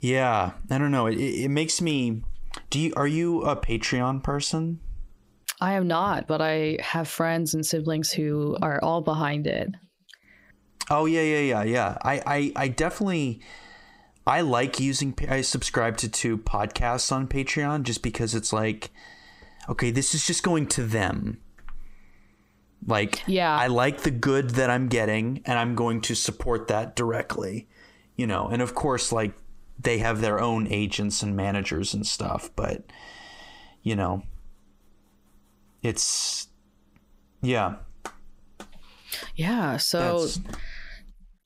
yeah, I don't know. It, it makes me. Do you? Are you a Patreon person? I am not, but I have friends and siblings who are all behind it. Oh yeah, yeah, yeah, yeah. I, I, I definitely. I like using I subscribe to two podcasts on Patreon just because it's like okay this is just going to them like yeah. I like the good that I'm getting and I'm going to support that directly you know and of course like they have their own agents and managers and stuff but you know it's yeah yeah so That's,